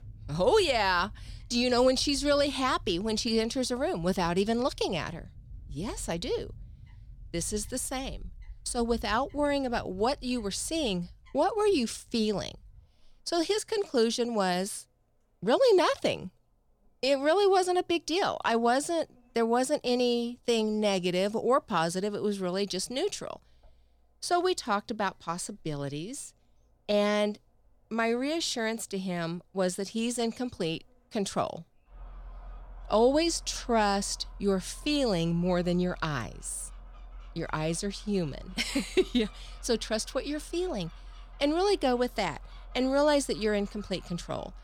Oh, yeah. Do you know when she's really happy when she enters a room without even looking at her? Yes, I do. This is the same. So, without worrying about what you were seeing, what were you feeling? So, his conclusion was really nothing. It really wasn't a big deal. I wasn't, there wasn't anything negative or positive. It was really just neutral. So we talked about possibilities, and my reassurance to him was that he's in complete control. Always trust your feeling more than your eyes. Your eyes are human. yeah. So trust what you're feeling and really go with that and realize that you're in complete control.